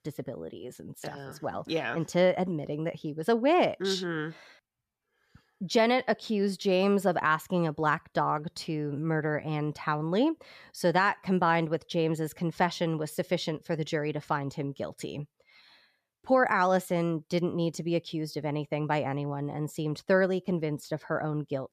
disabilities and stuff uh, as well yeah into admitting that he was a witch. Mm-hmm. Janet accused James of asking a black dog to murder Anne Townley. So that combined with James's confession was sufficient for the jury to find him guilty. Poor Allison didn't need to be accused of anything by anyone, and seemed thoroughly convinced of her own